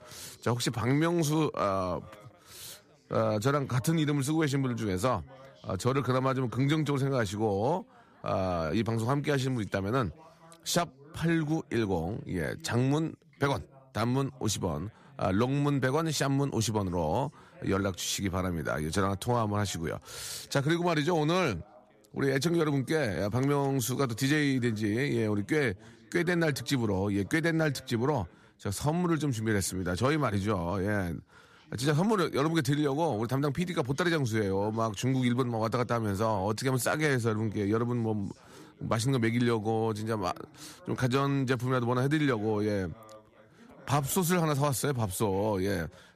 자, 혹시 박명수, 어, 어 저랑 같은 이름을 쓰고 계신 분들 중에서, 어, 저를 그나마 좀 긍정적으로 생각하시고, 아, 이 방송 함께 하시분 있다면은, 샵8910, 예, 장문 100원, 단문 50원, 아, 롱문 100원, 샵문 50원으로 연락 주시기 바랍니다. 예, 저랑 통화 한번 하시고요. 자, 그리고 말이죠. 오늘, 우리 애청 자 여러분께, 야, 박명수가 또 DJ 된 지, 예, 우리 꽤, 꽤된날 특집으로, 예, 꽤된날 특집으로, 제가 선물을 좀 준비를 했습니다. 저희 말이죠. 예. 진짜 선물을 여러분께 드리려고 우리 담당 PD가 보따리 장수예요. 막 중국, 일본 막 왔다 갔다 하면서 어떻게 하면 싸게 해서 여러분께 여러분 뭐 맛있는 거 먹이려고 진짜 막좀 가전 제품이라도 뭐나 해드리려고 예 밥솥을 하나 사왔어요. 밥솥 예